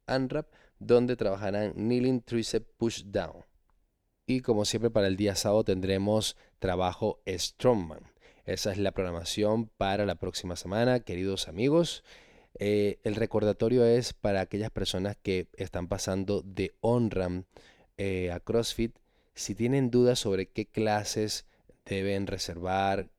Unwrap donde trabajarán Kneeling Tricep Push Down. Y como siempre para el día sábado tendremos trabajo Strongman. Esa es la programación para la próxima semana, queridos amigos. Eh, el recordatorio es para aquellas personas que están pasando de OnRam a CrossFit, si tienen dudas sobre qué clases deben reservar,